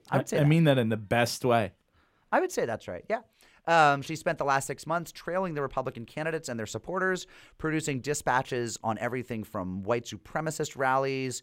I, would I, say I that. mean that in the best way. I would say that's right. Yeah. Um, she spent the last six months trailing the Republican candidates and their supporters, producing dispatches on everything from white supremacist rallies